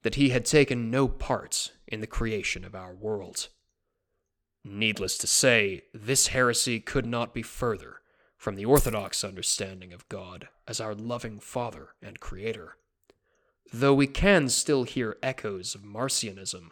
that he had taken no part in the creation of our world. Needless to say, this heresy could not be further. From the Orthodox understanding of God as our loving Father and Creator, though we can still hear echoes of Marcionism